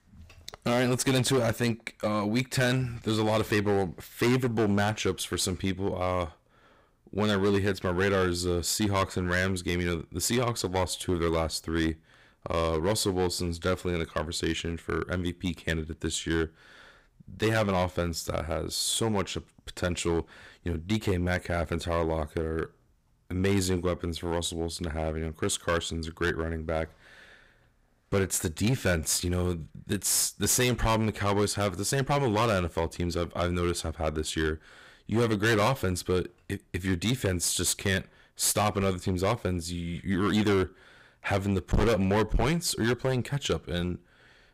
All right, let's get into it. I think uh, week 10, there's a lot of favorable, favorable matchups for some people. Uh, one that really hits my radar is the Seahawks and Rams game. You know, the Seahawks have lost two of their last three. Uh, Russell Wilson's definitely in the conversation for MVP candidate this year. They have an offense that has so much potential. You know, DK Metcalf and Tower Lockett are amazing weapons for Russell Wilson to have. You know, Chris Carson's a great running back. But it's the defense, you know, it's the same problem the Cowboys have, the same problem a lot of NFL teams I've, I've noticed have had this year. You have a great offense, but if, if your defense just can't stop another team's offense, you, you're either having to put up more points or you're playing catch up. And